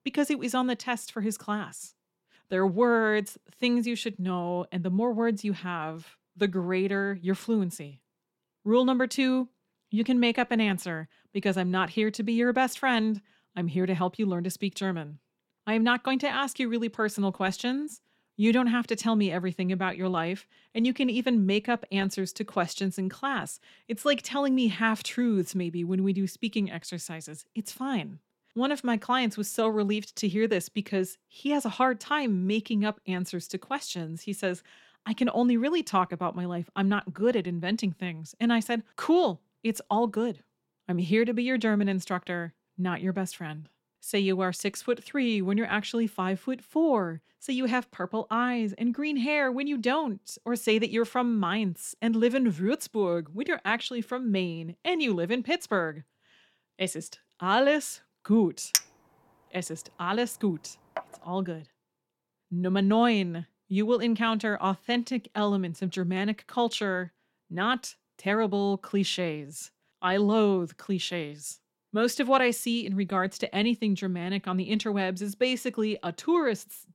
because it was on the test for his class. There are words, things you should know, and the more words you have, the greater your fluency. Rule number two you can make up an answer because I'm not here to be your best friend. I'm here to help you learn to speak German. I am not going to ask you really personal questions. You don't have to tell me everything about your life, and you can even make up answers to questions in class. It's like telling me half truths, maybe, when we do speaking exercises. It's fine. One of my clients was so relieved to hear this because he has a hard time making up answers to questions. He says, I can only really talk about my life. I'm not good at inventing things. And I said, Cool, it's all good. I'm here to be your German instructor, not your best friend. Say you are six foot three when you're actually five foot four. Say you have purple eyes and green hair when you don't. Or say that you're from Mainz and live in Würzburg when you're actually from Maine and you live in Pittsburgh. Es ist alles gut. Es ist alles gut. It's all good. Number nine. You will encounter authentic elements of Germanic culture, not terrible cliches. I loathe cliches. Most of what i see in regards to anything germanic on the interwebs is basically a tourist's